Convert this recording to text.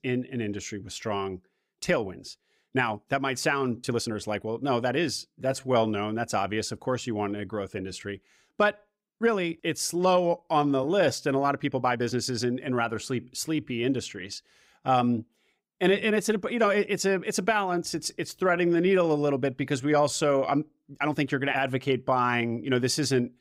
in an industry with strong tailwinds. Now that might sound to listeners like, well, no, that is that's well known, that's obvious. Of course, you want a growth industry, but really, it's low on the list, and a lot of people buy businesses in, in rather sleep, sleepy industries. Um, and, it, and it's a, you know, it's a, it's a balance. It's, it's threading the needle a little bit because we also, I'm, i don't think you're going to advocate buying, you know, this isn't,